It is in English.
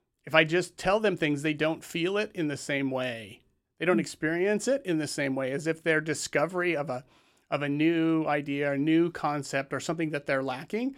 If I just tell them things, they don't feel it in the same way. They don't experience it in the same way as if their discovery of a, of a new idea, a new concept, or something that they're lacking,